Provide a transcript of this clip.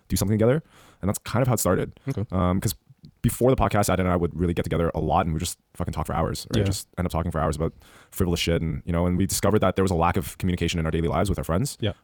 do something together and that's kind of how it started Okay. because um, before the podcast adam and i would really get together a lot and we would just fucking talk for hours right yeah. just end up talking for hours about frivolous shit and you know and we discovered that there was a lack of communication in our daily lives with our friends yeah